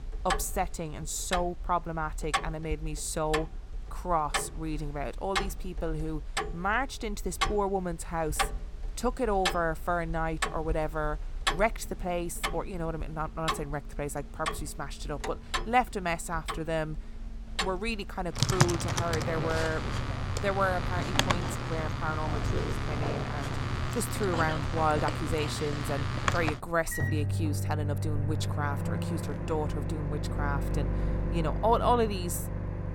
upsetting and so problematic and it made me so cross reading about. It. All these people who marched into this poor woman's house, took it over for a night or whatever, wrecked the place, or you know what I mean, I'm not I'm not saying wrecked the place, like purposely smashed it up, but left a mess after them, were really kind of cruel to her. There were there were apparently points where paranormal teams came in and just threw around wild accusations and very aggressively accused Helen of doing witchcraft or accused her daughter of doing witchcraft and you know all, all of these